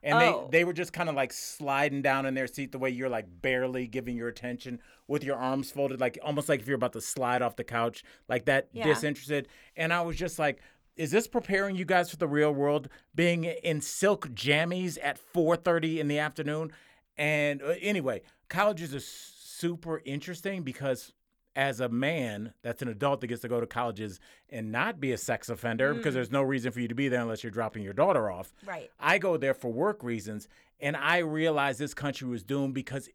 and oh. they, they were just kind of like sliding down in their seat the way you're like barely giving your attention with your arms folded like almost like if you're about to slide off the couch like that yeah. disinterested and i was just like is this preparing you guys for the real world being in silk jammies at 4.30 in the afternoon and anyway colleges is super interesting because as a man, that's an adult that gets to go to colleges and not be a sex offender mm. because there's no reason for you to be there unless you're dropping your daughter off. Right, I go there for work reasons, and I realize this country was doomed because